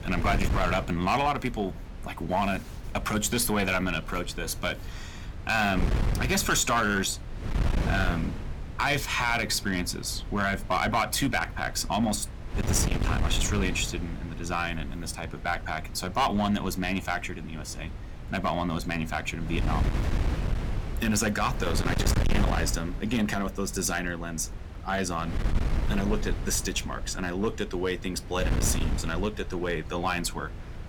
and I'm glad you brought it up. And not a lot of people like want to approach this the way that I'm going to approach this, but, um, I guess for starters, um, I've had experiences where I've bought, I bought two backpacks almost at the same time. I was just really interested in, in the design and, and this type of backpack. And so I bought one that was manufactured in the USA and I bought one that was manufactured in Vietnam. And as I got those and I just analyzed them again, kind of with those designer lens eyes on, and i looked at the stitch marks and i looked at the way things bled into seams and i looked at the way the lines were